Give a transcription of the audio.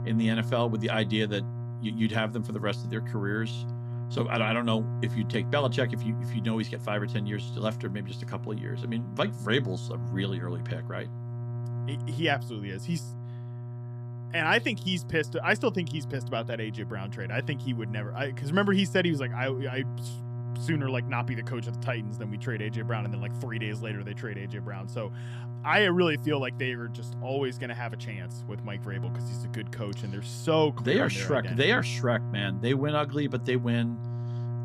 in the NFL with the idea that you'd have them for the rest of their careers, so I don't know if you'd take Belichick if you if you know he's got five or ten years left or maybe just a couple of years. I mean, Mike Vrabel's a really early pick, right? He absolutely is. He's, and I think he's pissed. I still think he's pissed about that AJ Brown trade. I think he would never. because remember he said he was like I. I Sooner, like, not be the coach of the Titans than we trade AJ Brown, and then like three days later they trade AJ Brown. So, I really feel like they were just always going to have a chance with Mike Rabel because he's a good coach, and they're so they are Shrek. Identity. They are Shrek, man. They win ugly, but they win,